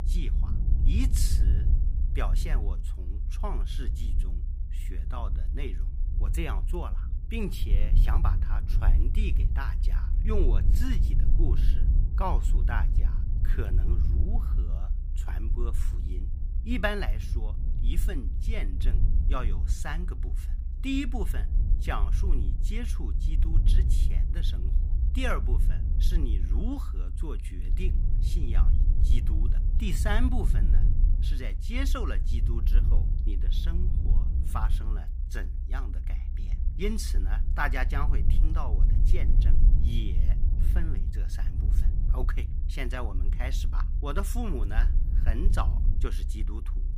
计划，以此表现我从创世纪中学到的内容。我这样做了，并且想把它传递给大家，用我自己的故事告诉大家可能如何传播福音。一般来说，一份见证要有三个部分，第一部分。讲述你接触基督之前的生活。第二部分是你如何做决定信仰基督的。第三部分呢，是在接受了基督之后，你的生活发生了怎样的改变？因此呢，大家将会听到我的见证，也分为这三部分。OK，现在我们开始吧。我的父母呢，很早就是基督徒